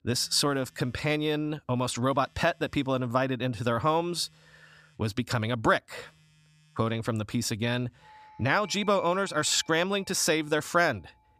this sort of companion, almost robot pet that people had invited into their homes, was becoming a brick. Quoting from the piece again Now Jibo owners are scrambling to save their friend,